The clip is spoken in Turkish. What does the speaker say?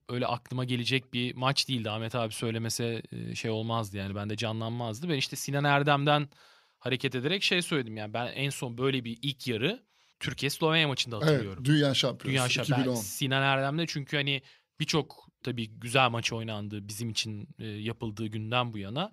öyle aklıma gelecek bir maç değildi. Ahmet abi söylemese şey olmazdı yani ben de canlanmazdı. Ben işte Sinan Erdem'den hareket ederek şey söyledim. Yani ben en son böyle bir ilk yarı Türkiye Slovenya maçında hatırlıyorum. Evet. Dünya şampiyonu. Sinan Erdem'de çünkü hani Birçok tabii güzel maç oynandı bizim için yapıldığı günden bu yana.